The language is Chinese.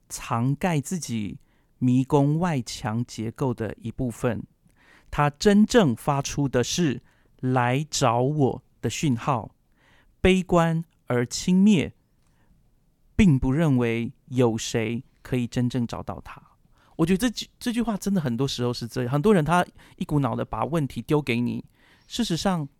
藏盖自己迷宫外墙结构的一部分，他真正发出的是来找我的讯号，悲观而轻蔑，并不认为有谁可以真正找到他。我觉得这这句话真的很多时候是这样、個，很多人他一股脑的把问题丢给你，事实上